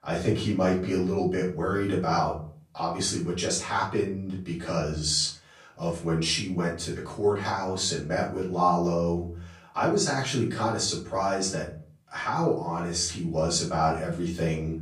I think he might be a little bit worried about obviously what just happened because of when she went to the courthouse and met with Lalo, I was actually kind of surprised at how honest he was about everything,